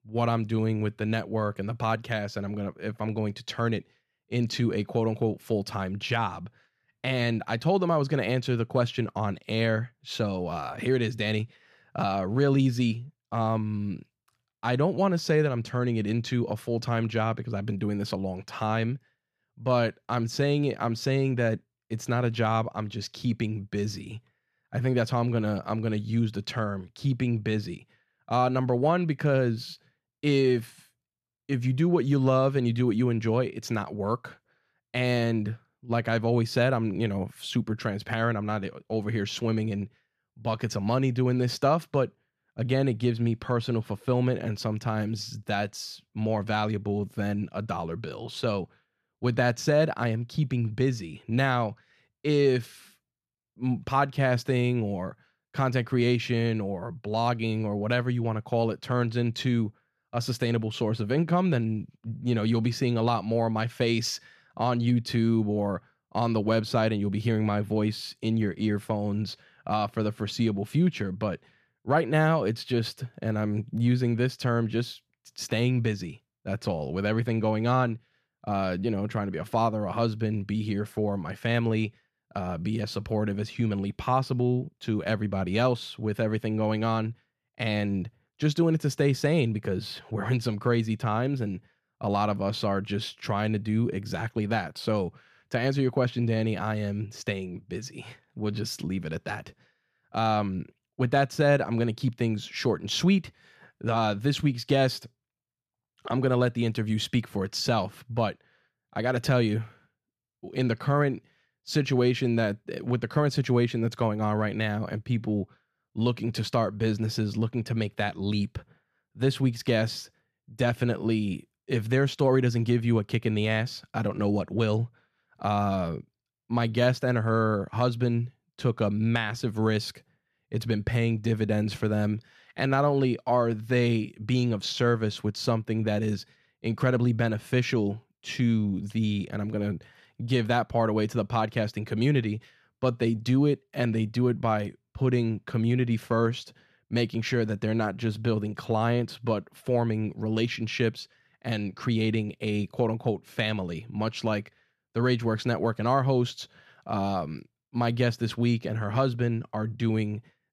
what i'm doing with the network and the podcast and i'm going to if i'm going to turn it into a quote-unquote full-time job and i told them i was going to answer the question on air so uh here it is danny uh real easy um i don't want to say that i'm turning it into a full-time job because i've been doing this a long time but i'm saying it i'm saying that it's not a job i'm just keeping busy i think that's how i'm gonna i'm gonna use the term keeping busy uh number one because if if you do what you love and you do what you enjoy it's not work and like i've always said i'm you know super transparent i'm not over here swimming in buckets of money doing this stuff but again it gives me personal fulfillment and sometimes that's more valuable than a dollar bill so with that said i am keeping busy now if podcasting or content creation or blogging or whatever you want to call it turns into a sustainable source of income then you know you'll be seeing a lot more of my face on youtube or on the website and you'll be hearing my voice in your earphones uh, for the foreseeable future but right now it's just and i'm using this term just staying busy that's all with everything going on uh, you know trying to be a father a husband be here for my family uh, be as supportive as humanly possible to everybody else with everything going on and just doing it to stay sane because we're in some crazy times and a lot of us are just trying to do exactly that so to answer your question danny i am staying busy we'll just leave it at that um, with that said i'm going to keep things short and sweet uh, this week's guest i'm going to let the interview speak for itself but i got to tell you in the current situation that with the current situation that's going on right now and people looking to start businesses, looking to make that leap. This week's guests definitely if their story doesn't give you a kick in the ass, I don't know what will. Uh my guest and her husband took a massive risk. It's been paying dividends for them, and not only are they being of service with something that is incredibly beneficial to the and I'm going to give that part away to the podcasting community, but they do it and they do it by Putting community first, making sure that they're not just building clients, but forming relationships and creating a quote unquote family. Much like the Rageworks Network and our hosts, um, my guest this week and her husband are doing